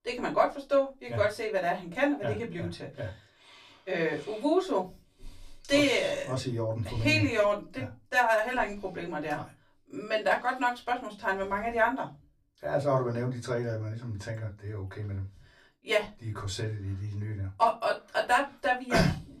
det kan man godt forstå. Vi kan ja. godt se, hvad det er, han kan, og hvad ja, det kan blive ja, ja. til. Øh, Uvuso, det er helt i orden. For helt i orden. Det, ja. Der er heller ingen problemer der. Nej. Men der er godt nok spørgsmålstegn ved mange af de andre. Ja, så altså, har du vel nævnt de tre, der man ligesom tænker, det er okay med dem. Ja. De er korsettet i de, de nye der. Og, og, og der, der, vil jeg,